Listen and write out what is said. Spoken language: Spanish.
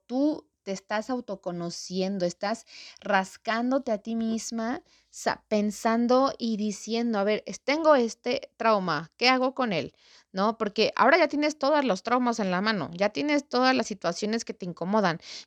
tú. Te estás autoconociendo, estás rascándote a ti misma, pensando y diciendo: A ver, tengo este trauma, ¿qué hago con él? No, Porque ahora ya tienes todos los traumas en la mano, ya tienes todas las situaciones que te incomodan,